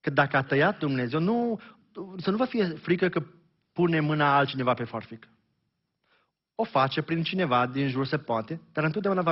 Că dacă a tăiat Dumnezeu, nu, Să nu vă fie frică că pune mâna altcineva pe farfăcă. O face prin cineva din jur se poate, dar întotdeauna va